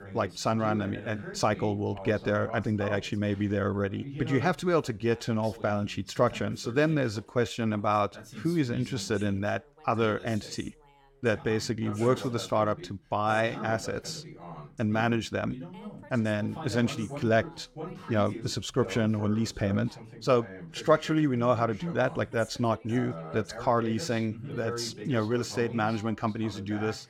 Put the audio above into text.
like Sunrun and Cycle will get there. I think they actually may be there already. But you have to be able to get to an off-balance sheet structure. And so then there's a question about who is interested in that other entity that basically works with the startup to buy assets and manage them and then essentially collect, you know, a subscription or lease payment. So Structurally, we know how to do that. Like that's not new. That's car leasing. That's you know, real estate management companies who do this.